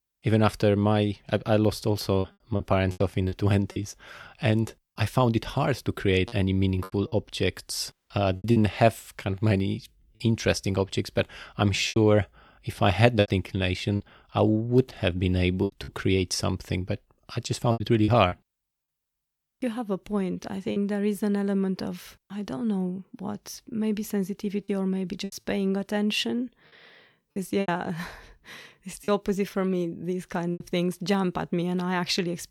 even after my I, I lost also my parents off in the twenties, and I found it hard to create any meaningful objects. Uh, they didn't have kind of many interesting objects, but I'm sure if I had that inclination, I would have been able to create something. But I just found it really hard. You have a point. I think there is an element of I don't know what, maybe sensitivity or maybe just paying attention. 'Cause yeah it's the opposite for me, these kind of things jump at me and I actually